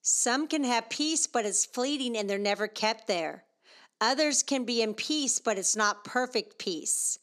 Some can have peace, but it's fleeting and they're never kept there. Others can be in peace, but it's not perfect peace.